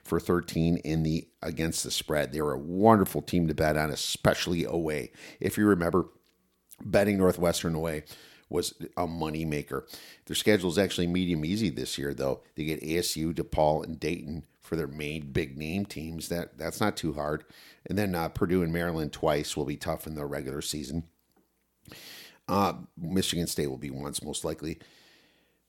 for 13 in the against the spread. They were a wonderful team to bet on especially away. If you remember betting Northwestern away was a moneymaker their schedule is actually medium easy this year though they get asu depaul and dayton for their main big name teams that that's not too hard and then uh, purdue and maryland twice will be tough in the regular season uh, michigan state will be once most likely